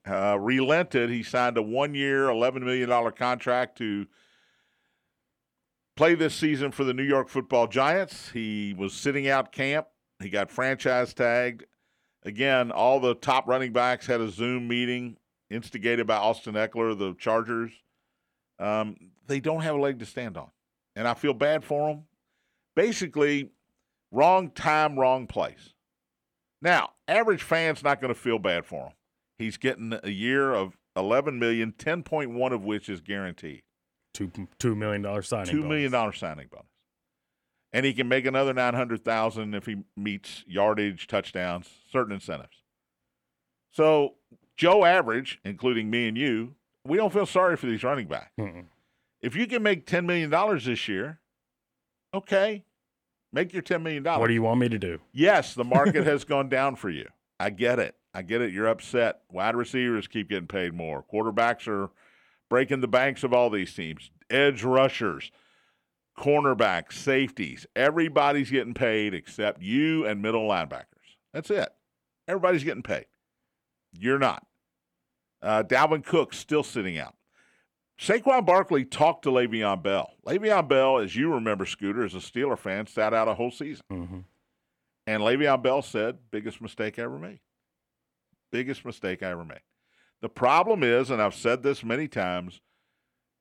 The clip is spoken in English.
relented. He signed a one year, $11 million contract to play this season for the New York Football Giants. He was sitting out camp. He got franchise tagged. Again, all the top running backs had a Zoom meeting instigated by Austin Eckler, the Chargers. Um, they don't have a leg to stand on, and I feel bad for them. Basically, wrong time, wrong place. Now, average fans not going to feel bad for him. He's getting a year of $11 million, 10.1 of which is guaranteed. $2 million signing $2 million bonus. signing bonus. And he can make another 900000 if he meets yardage, touchdowns, certain incentives. So, Joe Average, including me and you, we don't feel sorry for these running backs. If you can make $10 million this year, okay. Make your $10 million. What do you want me to do? Yes, the market has gone down for you. I get it. I get it. You're upset. Wide receivers keep getting paid more. Quarterbacks are breaking the banks of all these teams. Edge rushers, cornerbacks, safeties. Everybody's getting paid except you and middle linebackers. That's it. Everybody's getting paid. You're not. Uh, Dalvin Cook's still sitting out. Saquon Barkley talked to Le'Veon Bell. Le'Veon Bell, as you remember, Scooter, is a Steeler fan, sat out a whole season. Mm-hmm. And Le'Veon Bell said, biggest mistake I ever made. Biggest mistake I ever made. The problem is, and I've said this many times,